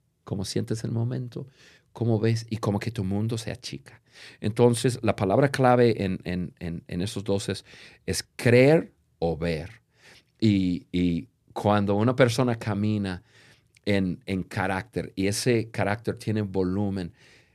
Cómo sientes el momento, cómo ves y como que tu mundo se achica. Entonces, la palabra clave en, en, en, en esos dos es, es creer o ver. Y, y cuando una persona camina en, en carácter y ese carácter tiene volumen,